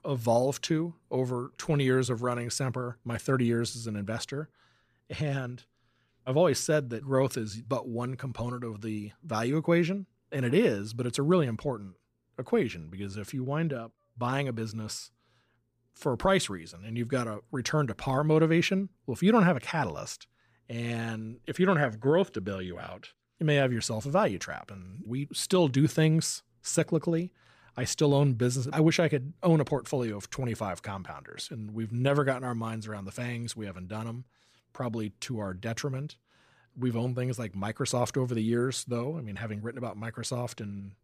evolved to over 20 years of running Semper, my 30 years as an investor. And I've always said that growth is but one component of the value equation, and it is, but it's a really important. Equation because if you wind up buying a business for a price reason and you've got a return to par motivation, well, if you don't have a catalyst and if you don't have growth to bail you out, you may have yourself a value trap. And we still do things cyclically. I still own business. I wish I could own a portfolio of 25 compounders, and we've never gotten our minds around the fangs. We haven't done them, probably to our detriment. We've owned things like Microsoft over the years, though. I mean, having written about Microsoft in